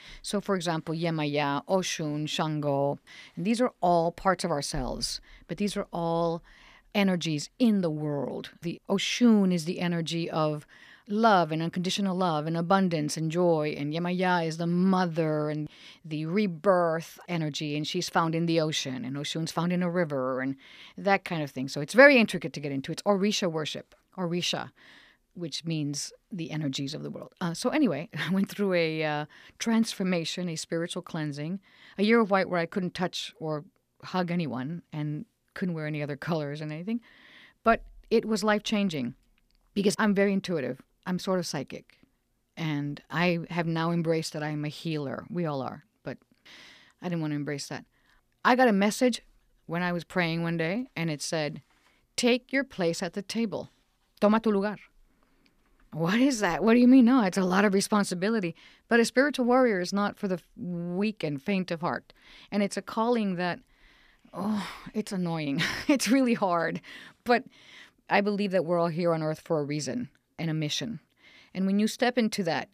So, for example, Yemaya, Oshun, Shango. And these are all parts of ourselves, but these are all energies in the world. The Oshun is the energy of love and unconditional love and abundance and joy. And Yemaya is the mother and the rebirth energy. And she's found in the ocean. And Oshun's found in a river and that kind of thing. So, it's very intricate to get into. It's Orisha worship. Orisha, which means the energies of the world uh, so anyway i went through a uh, transformation a spiritual cleansing a year of white where i couldn't touch or hug anyone and couldn't wear any other colors and anything but it was life changing because i'm very intuitive i'm sort of psychic and i have now embraced that i'm a healer we all are but i didn't want to embrace that i got a message when i was praying one day and it said take your place at the table Toma lugar. What is that? What do you mean? No, it's a lot of responsibility. But a spiritual warrior is not for the weak and faint of heart. And it's a calling that, oh, it's annoying. It's really hard. But I believe that we're all here on earth for a reason and a mission. And when you step into that,